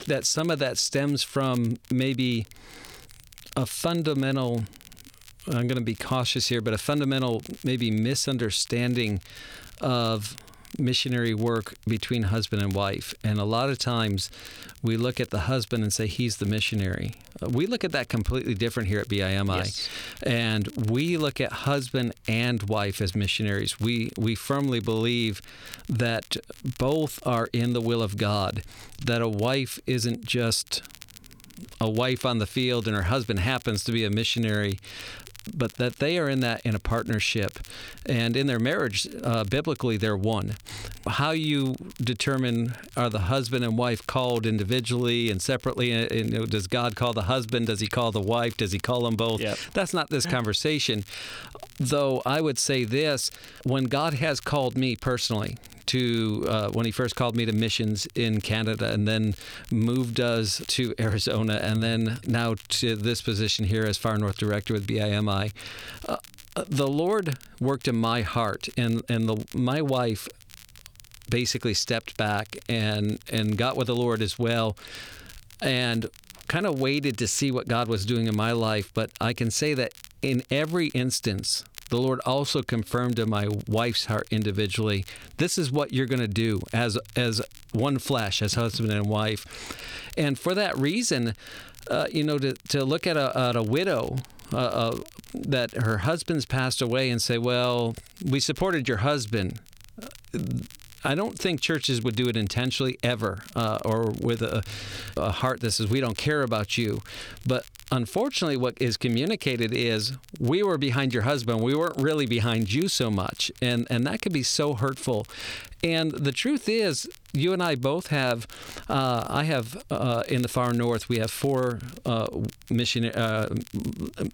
that some of that stems from maybe a fundamental. I'm going to be cautious here, but a fundamental maybe misunderstanding of missionary work between husband and wife, and a lot of times. We look at the husband and say, he's the missionary. We look at that completely different here at BIMI. Yes. And we look at husband and wife as missionaries. We, we firmly believe that both are in the will of God, that a wife isn't just a wife on the field and her husband happens to be a missionary, but that they are in that in a partnership. And in their marriage, uh, biblically, they're one. How you determine are the husband and wife called individually and separately? And, you know, does God call the husband? Does He call the wife? Does He call them both? Yep. That's not this conversation, though. I would say this: when God has called me personally to, uh, when He first called me to missions in Canada, and then moved us to Arizona, and then now to this position here as Far North Director with BIMI, uh, the Lord worked in my heart, and and the my wife basically stepped back and, and got with the lord as well and kind of waited to see what god was doing in my life. but i can say that in every instance, the lord also confirmed in my wife's heart individually, this is what you're going to do as as one flesh, as husband and wife. and for that reason, uh, you know, to, to look at a, at a widow uh, uh, that her husband's passed away and say, well, we supported your husband. I don't think churches would do it intentionally ever, uh, or with a, a heart that says we don't care about you. But unfortunately, what is communicated is we were behind your husband. We weren't really behind you so much, and and that could be so hurtful. And the truth is, you and I both have. Uh, I have uh, in the far north. We have four uh, mission,